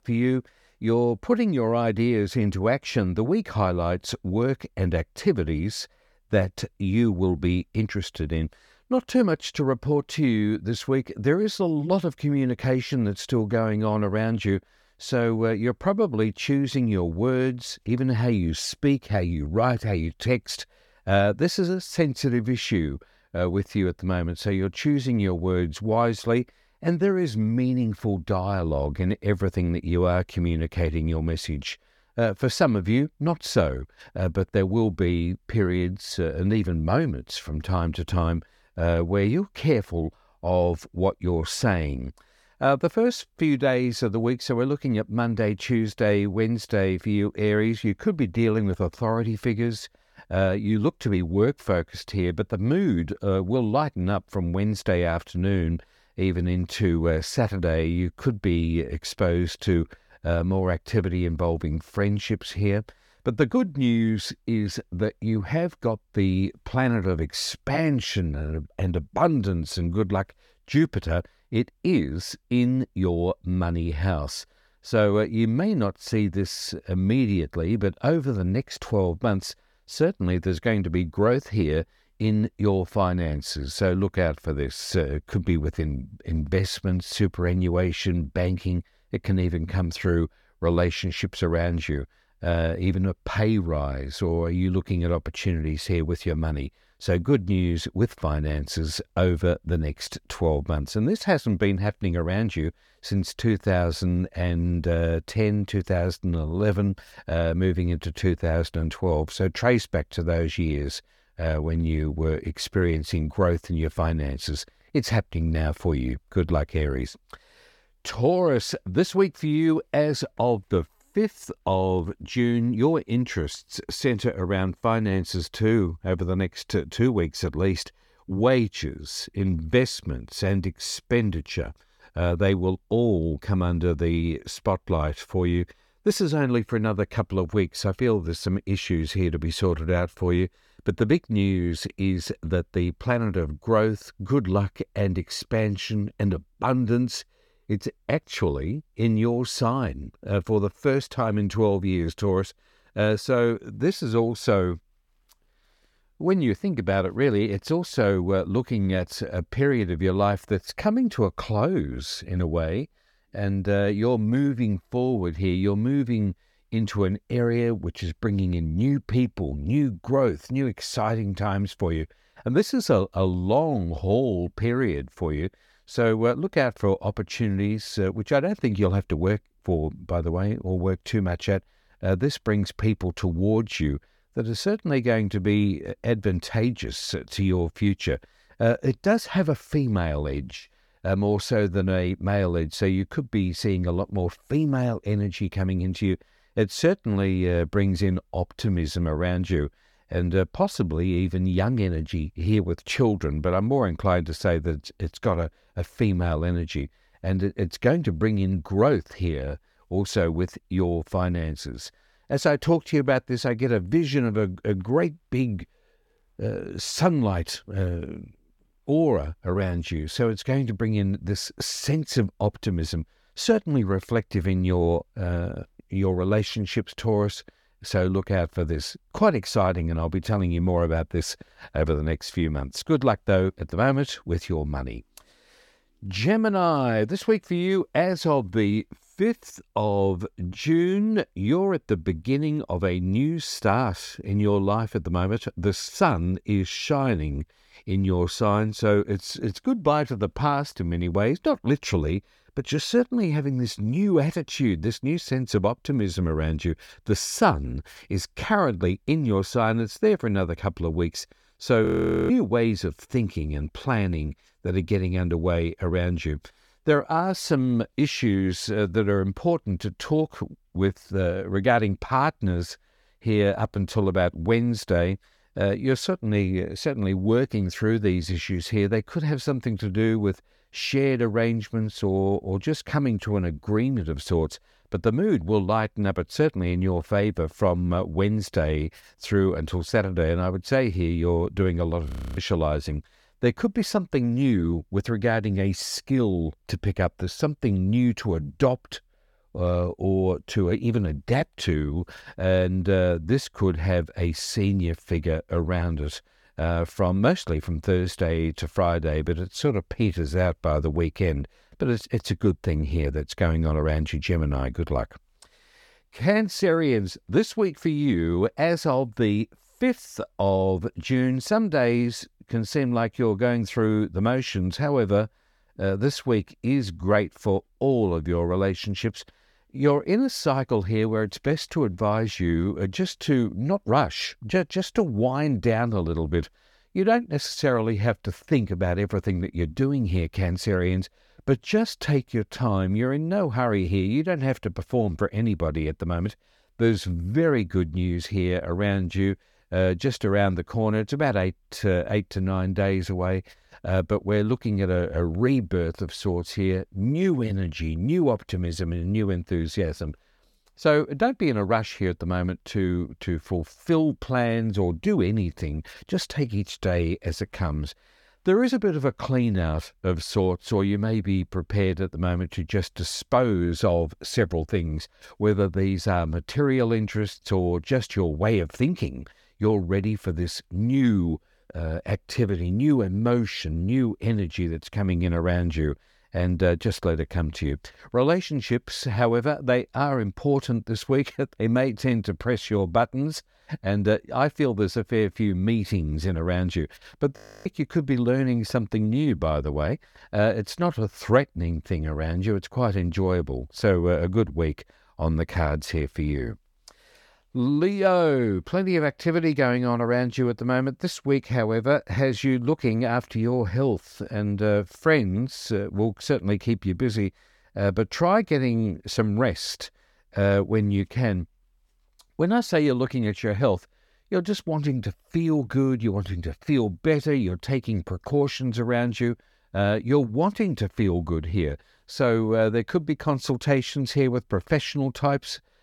for you? You're putting your ideas into action. The week highlights work and activities that you will be interested in. Not too much to report to you this week. There is a lot of communication that's still going on around you. So uh, you're probably choosing your words, even how you speak, how you write, how you text. Uh, this is a sensitive issue uh, with you at the moment. So you're choosing your words wisely. And there is meaningful dialogue in everything that you are communicating your message. Uh, for some of you, not so, uh, but there will be periods uh, and even moments from time to time uh, where you're careful of what you're saying. Uh, the first few days of the week, so we're looking at Monday, Tuesday, Wednesday for you, Aries. You could be dealing with authority figures. Uh, you look to be work focused here, but the mood uh, will lighten up from Wednesday afternoon. Even into uh, Saturday, you could be exposed to uh, more activity involving friendships here. But the good news is that you have got the planet of expansion and abundance and good luck, Jupiter. It is in your money house. So uh, you may not see this immediately, but over the next 12 months, certainly there's going to be growth here. In Your finances. So look out for this. Uh, it could be within investments, superannuation, banking. It can even come through relationships around you, uh, even a pay rise, or are you looking at opportunities here with your money? So good news with finances over the next 12 months. And this hasn't been happening around you since 2010, 2011, uh, moving into 2012. So trace back to those years. Uh, when you were experiencing growth in your finances, it's happening now for you. Good luck, Aries. Taurus, this week for you, as of the 5th of June, your interests centre around finances too, over the next two weeks at least. Wages, investments, and expenditure, uh, they will all come under the spotlight for you. This is only for another couple of weeks. I feel there's some issues here to be sorted out for you but the big news is that the planet of growth, good luck and expansion and abundance, it's actually in your sign uh, for the first time in 12 years, taurus. Uh, so this is also, when you think about it really, it's also uh, looking at a period of your life that's coming to a close in a way and uh, you're moving forward here, you're moving. Into an area which is bringing in new people, new growth, new exciting times for you. And this is a, a long haul period for you. So uh, look out for opportunities, uh, which I don't think you'll have to work for, by the way, or work too much at. Uh, this brings people towards you that are certainly going to be advantageous to your future. Uh, it does have a female edge, um, more so than a male edge. So you could be seeing a lot more female energy coming into you. It certainly uh, brings in optimism around you and uh, possibly even young energy here with children, but I'm more inclined to say that it's got a, a female energy and it's going to bring in growth here also with your finances. As I talk to you about this, I get a vision of a, a great big uh, sunlight uh, aura around you. So it's going to bring in this sense of optimism, certainly reflective in your. Uh, your relationships, Taurus. So look out for this. Quite exciting, and I'll be telling you more about this over the next few months. Good luck, though, at the moment with your money. Gemini, this week for you, as of the Fifth of June, you're at the beginning of a new start in your life at the moment. The sun is shining in your sign. So it's it's goodbye to the past in many ways. Not literally, but you're certainly having this new attitude, this new sense of optimism around you. The sun is currently in your sign, it's there for another couple of weeks. So new ways of thinking and planning that are getting underway around you. There are some issues uh, that are important to talk with uh, regarding partners here up until about Wednesday. Uh, you're certainly certainly working through these issues here. They could have something to do with shared arrangements or or just coming to an agreement of sorts. but the mood will lighten up but certainly in your favour from uh, Wednesday through until Saturday. and I would say here you're doing a lot of socialising. There could be something new with regarding a skill to pick up. There's something new to adopt, uh, or to even adapt to, and uh, this could have a senior figure around it uh, from mostly from Thursday to Friday, but it sort of peters out by the weekend. But it's, it's a good thing here that's going on around you, Gemini. Good luck, Cancerians. This week for you, as of the fifth of June, some days. Can seem like you're going through the motions. However, uh, this week is great for all of your relationships. You're in a cycle here where it's best to advise you uh, just to not rush, ju- just to wind down a little bit. You don't necessarily have to think about everything that you're doing here, Cancerians, but just take your time. You're in no hurry here. You don't have to perform for anybody at the moment. There's very good news here around you. Uh, just around the corner, it's about eight, uh, eight to nine days away, uh, but we're looking at a, a rebirth of sorts here new energy, new optimism, and new enthusiasm. So don't be in a rush here at the moment to, to fulfill plans or do anything. Just take each day as it comes. There is a bit of a clean out of sorts, or you may be prepared at the moment to just dispose of several things, whether these are material interests or just your way of thinking. You're ready for this new uh, activity, new emotion, new energy that's coming in around you, and uh, just let it come to you. Relationships, however, they are important this week. they may tend to press your buttons, and uh, I feel there's a fair few meetings in around you. But this week, you could be learning something new, by the way. Uh, it's not a threatening thing around you, it's quite enjoyable. So, uh, a good week on the cards here for you. Leo, plenty of activity going on around you at the moment. This week, however, has you looking after your health, and uh, friends uh, will certainly keep you busy. Uh, but try getting some rest uh, when you can. When I say you're looking at your health, you're just wanting to feel good. You're wanting to feel better. You're taking precautions around you. Uh, you're wanting to feel good here. So uh, there could be consultations here with professional types.